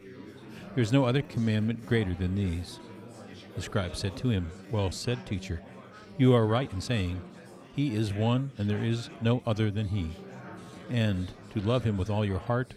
there is no other commandment greater than these the scribe said to him well said teacher you are right in saying he is one, and there is no other than He. And to love Him with all your heart,